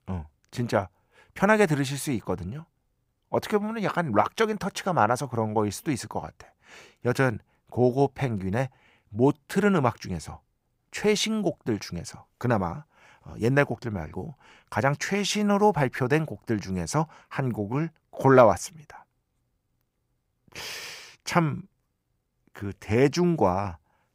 어, 진짜 편하게 들으실 수 있거든요. 어떻게 보면 약간 락적인 터치가 많아서 그런 거일 수도 있을 것 같아. 여전 고고펭귄의 못 틀은 음악 중에서, 최신 곡들 중에서, 그나마 옛날 곡들 말고 가장 최신으로 발표된 곡들 중에서 한 곡을 골라왔습니다. 참, 그 대중과